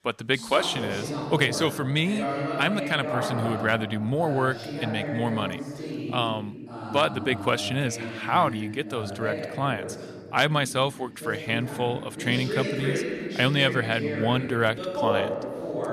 But the big question is okay, so for me, I'm the kind of person who would rather do more work and make more money. Um, but the big question is, how do you get those direct clients? I myself worked for a handful of training companies, I only ever had one direct client.